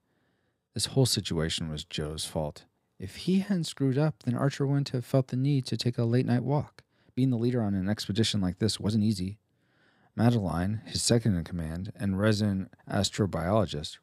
this whole situation was joe's fault. If he hadn't screwed up, then Archer wouldn't have felt the need to take a late night walk. Being the leader on an expedition like this wasn't easy. Madeline, his second in command and resident astrobiologist,